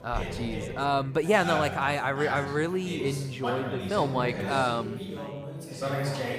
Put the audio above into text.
Ah, oh, jeez. Um, but yeah, no. Like I I re- I really enjoyed the film. Like, um,